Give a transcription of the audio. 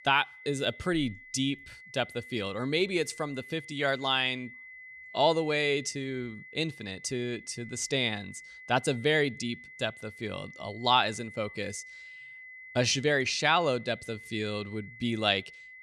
That is a pretty deep depth of field, or maybe it's from the 50 yard line. All the way to infinite, to to the stands. That's a very deep depth of field. A lot is in focus. A very shallow depth of field would be like